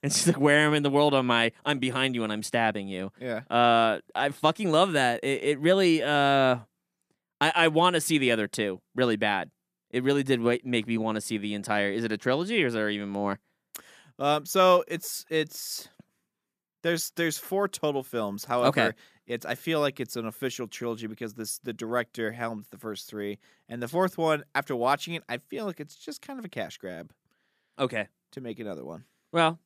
and she's like where am in the world on my i'm behind you and i'm stabbing you yeah uh, i fucking love that it, it really uh, i, I want to see the other two really bad it really did make me want to see the entire is it a trilogy or is there even more um, so it's, it's there's there's four total films however okay. It's. I feel like it's an official trilogy because this the director helmed the first three, and the fourth one. After watching it, I feel like it's just kind of a cash grab. Okay, to make another one. Well,